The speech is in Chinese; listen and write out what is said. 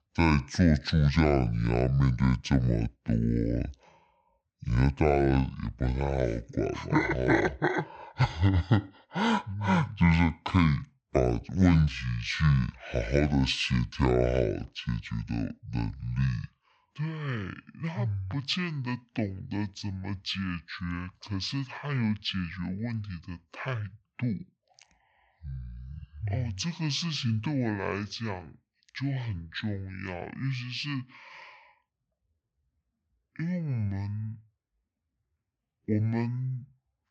,在做助教，你要面对这么多，你说大二也不太好管嘛，哈 、哦，就是可以把问题去好好的协调好、解决的能力。对，他不见得懂得怎么解决、嗯，可是他有解决问题的态度。嗯，哦，这个事情对我来讲就很重要，尤其是因为我们我们。